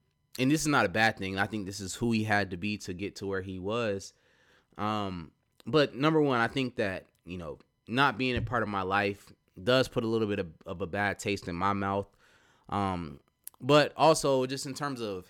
and this is not a bad thing. I think this is who he had to be to get to where he was. Um, but number one, I think that you know not being a part of my life does put a little bit of, of a bad taste in my mouth. Um, but also just in terms of